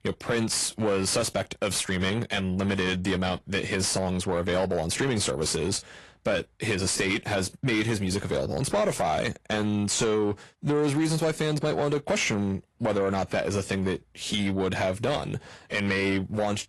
You know, Prince was suspect of streaming and limited the amount that his songs were available on streaming services, but his estate has made his music available on Spotify. And so there is reasons why fans might want to question whether or not that is a thing that he would have done and may want